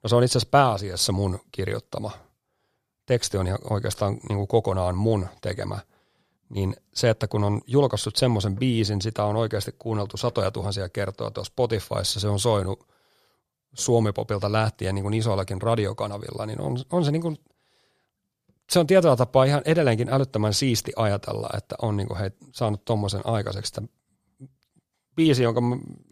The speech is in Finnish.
no se on itse asiassa pääasiassa mun kirjoittama teksti on ihan oikeastaan niin kuin kokonaan mun tekemä, niin se, että kun on julkaissut semmoisen biisin, sitä on oikeasti kuunneltu satoja tuhansia kertoja tuossa Spotifyssa, se on soinut Suomi-popilta lähtien niin kuin isoillakin radiokanavilla, niin on, on se niin kuin se on tietyllä tapaa ihan edelleenkin älyttömän siisti ajatella, että on niin hei, saanut tuommoisen aikaiseksi Tämä biisi, jonka